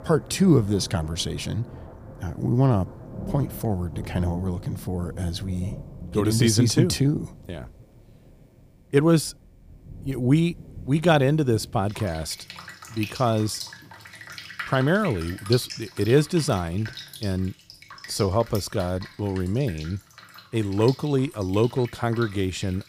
part two of this conversation uh, we want to point forward to kind of what we're looking for as we go to season, season two. two yeah it was you know, we we got into this podcast because primarily this, it is designed and so help us god will remain a locally a local congregation